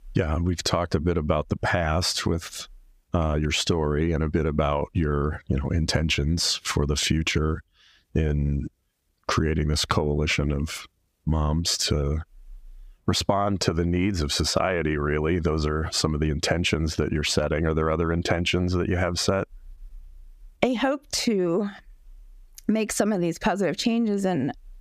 yeah we've talked a bit about the past with uh, your story and a bit about your you know intentions for the future in creating this coalition of moms to respond to the needs of society really those are some of the intentions that you're setting are there other intentions that you have set i hope to make some of these positive changes and